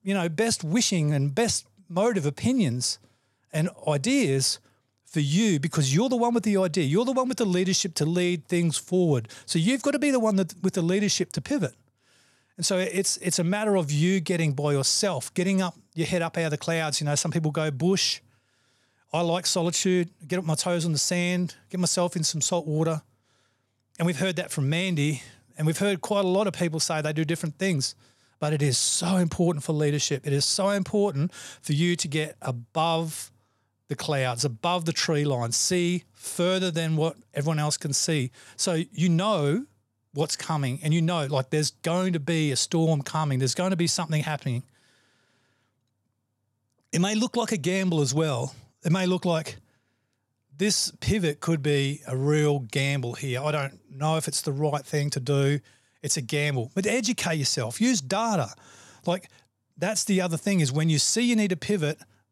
you know, best wishing and best motive opinions and ideas for you because you're the one with the idea you're the one with the leadership to lead things forward so you've got to be the one that, with the leadership to pivot and so it's it's a matter of you getting by yourself getting up your head up out of the clouds you know some people go bush i like solitude get up my toes on the sand get myself in some salt water and we've heard that from Mandy and we've heard quite a lot of people say they do different things but it is so important for leadership it is so important for you to get above the clouds above the tree line see further than what everyone else can see so you know what's coming and you know like there's going to be a storm coming there's going to be something happening it may look like a gamble as well it may look like this pivot could be a real gamble here i don't know if it's the right thing to do it's a gamble but educate yourself use data like that's the other thing is when you see you need a pivot